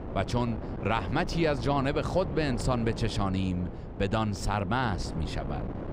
و چون رحمتی از جانب خود به انسان بچشانیم بدان سرمست می شود